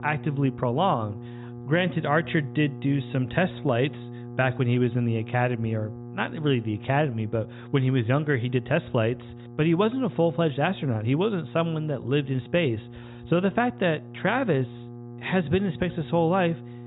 actively prolonged granted Archer did do some test flights back when he was in the academy or not really the academy but when he was younger he did test flights but he wasn't a full-fledged astronaut he wasn't someone that lived in space so the fact that Travis has been in space his whole life